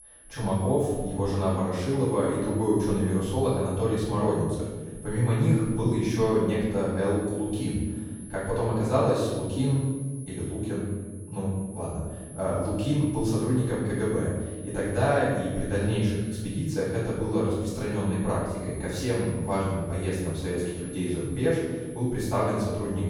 Чумаков, его жена Ворошилова и другой ученый вирусолог Анатолий Смородинцев. Помимо них был еще некто Л. Лукин. Как потом оказалось, Лукин или Лукин, ну ладно, Лукин был сотрудником КГБ. И тогда и при дальнейших экспедициях это было распространенной практикой. Ко всем важным поездкам советских людей за рубеж был представлен сотрудник